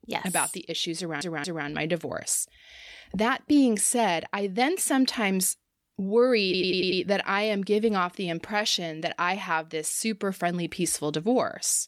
yes. about the issues around my divorce that being said I then sometimes worry that I am giving off the impression that I have this super friendly peaceful divorce